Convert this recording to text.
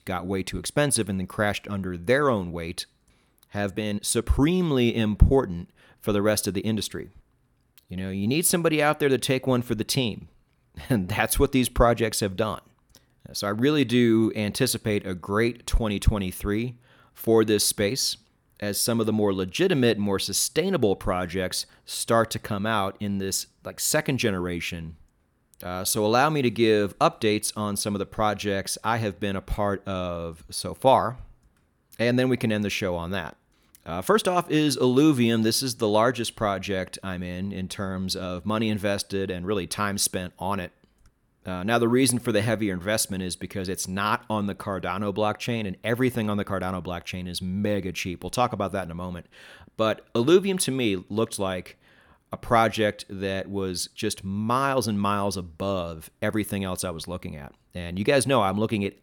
got way too expensive and then crashed under their own weight have been supremely important for the rest of the industry. You know, you need somebody out there to take one for the team. And that's what these projects have done so i really do anticipate a great 2023 for this space as some of the more legitimate more sustainable projects start to come out in this like second generation uh, so allow me to give updates on some of the projects i have been a part of so far and then we can end the show on that uh, first off is alluvium this is the largest project i'm in in terms of money invested and really time spent on it uh, now, the reason for the heavier investment is because it's not on the Cardano blockchain, and everything on the Cardano blockchain is mega cheap. We'll talk about that in a moment. But Alluvium to me looked like a project that was just miles and miles above everything else I was looking at. And you guys know I'm looking at